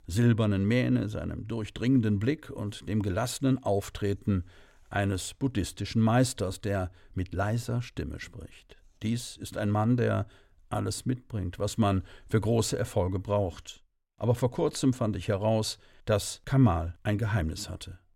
silbernen Mähne, seinem durchdringenden Blick und dem gelassenen Auftreten eines buddhistischen Meisters, der mit leiser Stimme spricht. Dies ist ein Mann, der alles mitbringt, was man für große Erfolge braucht. Aber vor kurzem fand ich heraus, dass Kamal ein Geheimnis hatte.